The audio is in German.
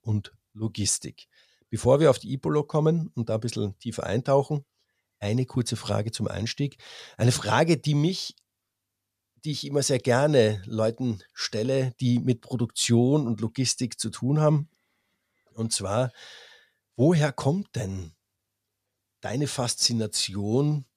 und Logistik. Bevor wir auf die Ipolog kommen und da ein bisschen tiefer eintauchen, eine kurze Frage zum Einstieg, eine Frage, die mich, die ich immer sehr gerne Leuten stelle, die mit Produktion und Logistik zu tun haben, und zwar woher kommt denn Deine Faszination